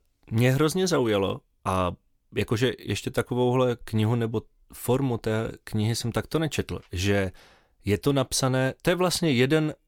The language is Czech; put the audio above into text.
mě hrozně zaujalo a jakože ještě takovouhle knihu nebo formu té knihy jsem takto nečetl, že je to napsané, to je vlastně jeden